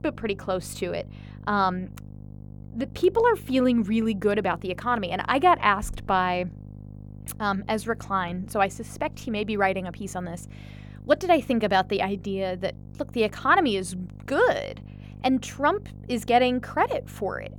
but pretty close to it. Um, the people are feeling really good about the economy, and I got asked by um, Ezra Klein. So I suspect he may be writing a piece on this. What did I think about the idea that look, the economy is good, and Trump is getting credit for it,